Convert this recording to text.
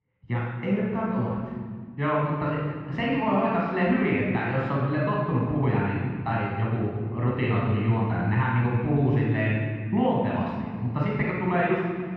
ja ehdokkaat ovat. Joo, mutta senkin voi hoitaa sille hyvin, että jos on silleen tottunut puhuja niin, tai joku rutiinoitunut juontaja, niin nehän niinku puhuu silleen luontevasti. Mutta sitten kun tulee just,